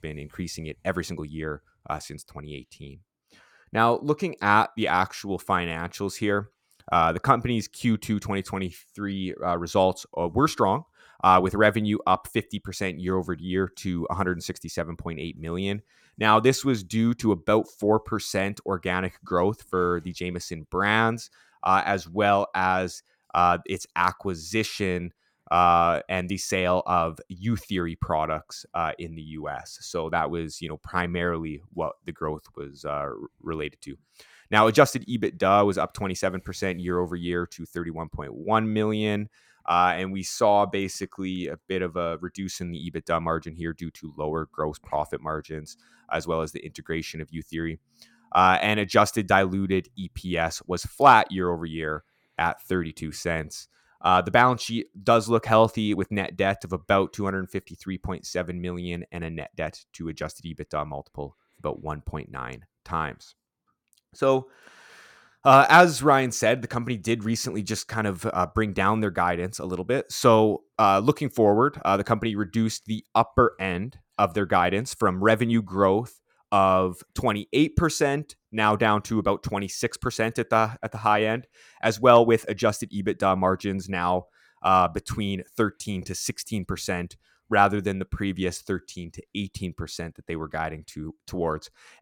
been increasing it every single year uh, since 2018. Now, looking at the actual financials here, uh, the company's Q2 2023 uh, results uh, were strong uh, with revenue up 50% year over year to 167.8 million. Now, this was due to about 4% organic growth for the Jameson brands, uh, as well as uh, its acquisition. Uh, and the sale of U Theory products uh, in the U.S. So that was, you know, primarily what the growth was uh, r- related to. Now, adjusted EBITDA was up 27% year over year to 31.1 million, uh, and we saw basically a bit of a reduce in the EBITDA margin here due to lower gross profit margins as well as the integration of U Theory. Uh, and adjusted diluted EPS was flat year over year at 32 cents. Uh, the balance sheet does look healthy with net debt of about 253.7 million and a net debt to adjusted ebitda multiple about 1.9 times so uh, as ryan said the company did recently just kind of uh, bring down their guidance a little bit so uh, looking forward uh, the company reduced the upper end of their guidance from revenue growth of 28 percent now down to about 26 percent at the at the high end, as well with adjusted EBITDA margins now uh, between 13 to 16 percent, rather than the previous 13 to 18 percent that they were guiding to towards.